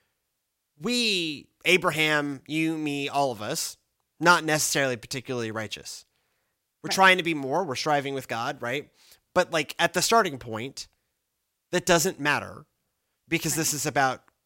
we abraham you me all of us not necessarily particularly righteous we're right. trying to be more we're striving with god right but like at the starting point that doesn't matter because right. this is about